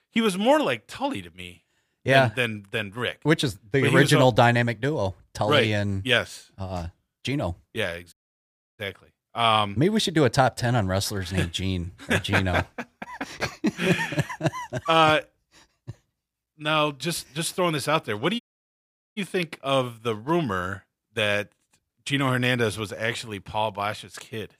he was more like Tully to me. Yeah. Than than, than Rick, which is the but original was, dynamic duo, Tully right. and yes, Uh, Gino. Yeah, exactly. Um, maybe we should do a top ten on wrestlers named Gene or Gino. uh now just, just throwing this out there what do you think of the rumor that gino hernandez was actually paul bosh's kid